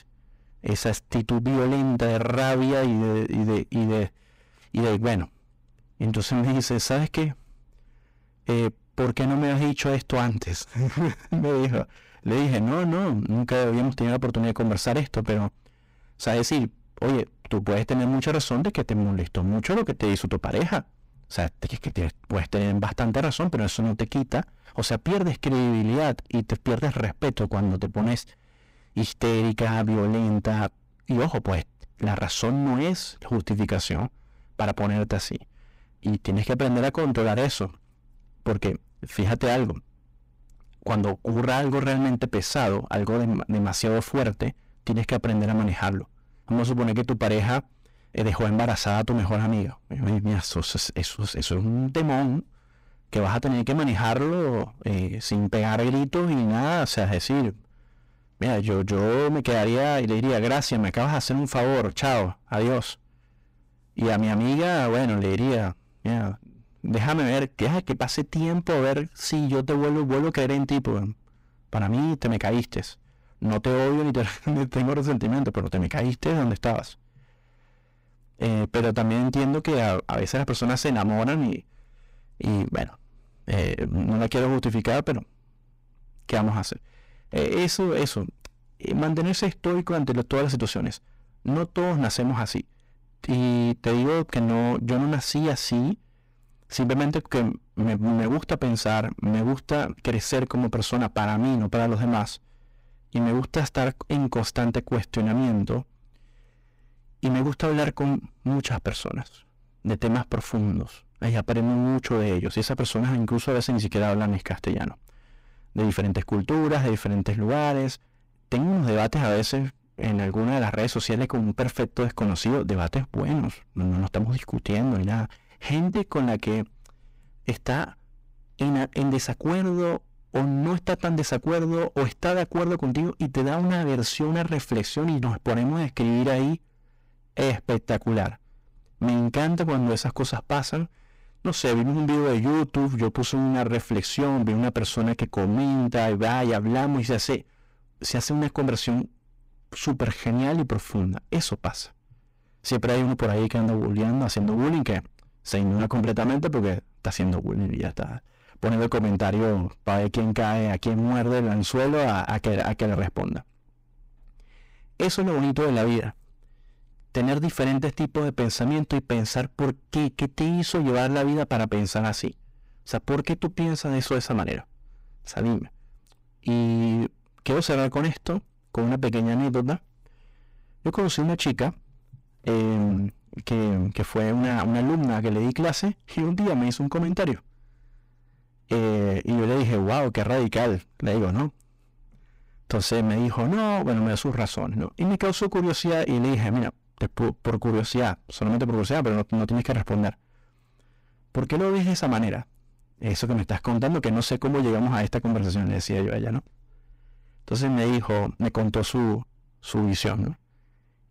esa actitud violenta de rabia y de, y de, y de, y de, y de bueno. Entonces me dice, ¿sabes qué? Eh, ¿Por qué no me has dicho esto antes? me dijo, le dije, no, no, nunca habíamos tenido la oportunidad de conversar esto, pero o sea, decir, oye, tú puedes tener mucha razón de que te molestó mucho lo que te hizo tu pareja. O sea, es que tienes, puedes tener bastante razón, pero eso no te quita. O sea, pierdes credibilidad y te pierdes respeto cuando te pones histérica, violenta. Y ojo, pues la razón no es justificación para ponerte así. Y tienes que aprender a controlar eso. Porque, fíjate algo: cuando ocurra algo realmente pesado, algo de, demasiado fuerte, tienes que aprender a manejarlo. Vamos a suponer que tu pareja dejó embarazada a tu mejor amiga. Ay, mira, eso, es, eso, es, eso es un demonio que vas a tener que manejarlo eh, sin pegar gritos y nada. O sea, es decir: Mira, yo, yo me quedaría y le diría: Gracias, me acabas de hacer un favor. Chao, adiós. Y a mi amiga, bueno, le diría. Yeah. déjame ver, déjame que, que pase tiempo a ver si yo te vuelvo, vuelvo a creer en ti. Para mí, te me caíste. No te odio ni, te, ni tengo resentimiento, pero te me caíste de donde estabas. Eh, pero también entiendo que a, a veces las personas se enamoran y, y bueno, eh, no la quiero justificar, pero ¿qué vamos a hacer? Eh, eso, eso, eh, mantenerse estoico ante las, todas las situaciones. No todos nacemos así. Y te digo que no, yo no nací así, simplemente que me, me gusta pensar, me gusta crecer como persona para mí, no para los demás, y me gusta estar en constante cuestionamiento, y me gusta hablar con muchas personas de temas profundos, ahí aprendo mucho de ellos, y esas personas incluso a veces ni siquiera hablan es castellano, de diferentes culturas, de diferentes lugares, tengo unos debates a veces en alguna de las redes sociales con un perfecto desconocido, debates buenos, no nos estamos discutiendo ni nada. Gente con la que está en, en desacuerdo o no está tan desacuerdo o está de acuerdo contigo y te da una versión, una reflexión y nos ponemos a escribir ahí, espectacular. Me encanta cuando esas cosas pasan. No sé, vimos un video de YouTube, yo puse una reflexión, vi una persona que comenta, y, va, y hablamos y se hace, se hace una conversión super genial y profunda. Eso pasa. Siempre hay uno por ahí que anda bullying, haciendo bullying, que se inúe completamente porque está haciendo bullying y ya está poniendo el comentario para ver quién cae, a quién muerde el anzuelo, a, a, que, a que le responda. Eso es lo bonito de la vida. Tener diferentes tipos de pensamiento y pensar por qué, qué te hizo llevar la vida para pensar así. O sea, ¿por qué tú piensas de eso de esa manera? O sea, dime. Y quiero cerrar con esto. Con una pequeña anécdota, yo conocí una chica eh, que, que fue una, una alumna que le di clase y un día me hizo un comentario. Eh, y yo le dije, wow, qué radical. Le digo, no. Entonces me dijo, no, bueno, me da sus razones. ¿no? Y me causó curiosidad y le dije, mira, después, por curiosidad, solamente por curiosidad, pero no, no tienes que responder. ¿Por qué lo ves de esa manera? Eso que me estás contando, que no sé cómo llegamos a esta conversación, le decía yo a ella, ¿no? Entonces me dijo, me contó su, su visión, ¿no?